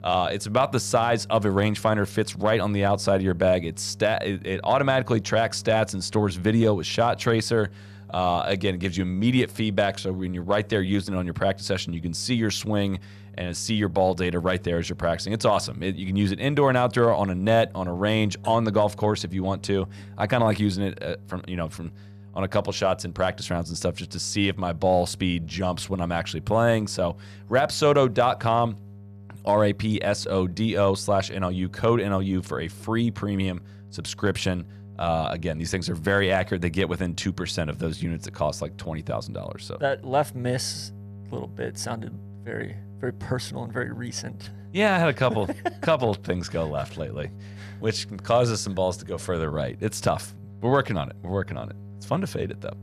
Uh, it's about the size of a rangefinder, fits right on the outside of your bag. It's stat, it, it automatically tracks stats and stores video with shot tracer." Uh, again it gives you immediate feedback so when you're right there using it on your practice session you can see your swing and see your ball data right there as you're practicing it's awesome it, you can use it indoor and outdoor on a net on a range on the golf course if you want to i kind of like using it from you know from on a couple shots in practice rounds and stuff just to see if my ball speed jumps when i'm actually playing so rapsodo.com r-a-p-s-o-d-o slash n-l-u code n-l-u for a free premium subscription uh, again, these things are very accurate. They get within two percent of those units that cost like twenty thousand dollars. So that left miss a little bit sounded very, very personal and very recent. Yeah, I had a couple, couple of things go left lately, which causes some balls to go further right. It's tough. We're working on it. We're working on it. It's fun to fade it